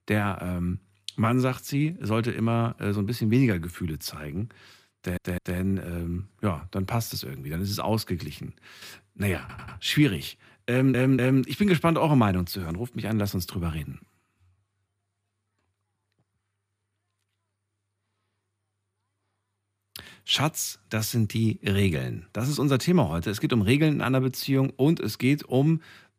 Der ähm, Mann, sagt sie, sollte immer äh, so ein bisschen weniger Gefühle zeigen. Denn, ähm, ja, dann passt es irgendwie, dann ist es ausgeglichen. Naja, schwierig. Ähm, ich bin gespannt, eure Meinung zu hören. Ruft mich an, lass uns drüber reden. Schatz, das sind die Regeln. Das ist unser Thema heute. Es geht um Regeln in einer Beziehung und es geht um